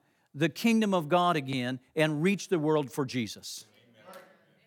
the kingdom of God again and reach the world for Jesus.